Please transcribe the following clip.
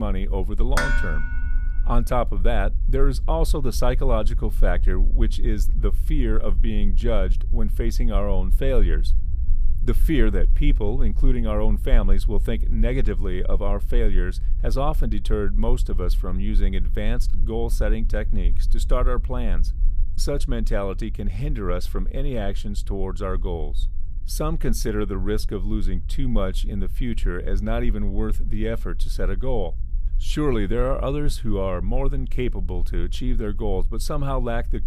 money over the long term. On top of that, there is also the psychological factor, which is the fear of being judged when facing our own failures. The fear that people, including our own families, will think negatively of our failures has often deterred most of us from using advanced goal-setting techniques to start our plans. Such mentality can hinder us from any actions towards our goals. Some consider the risk of losing too much in the future as not even worth the effort to set a goal. Surely there are others who are more than capable to achieve their goals but somehow lack the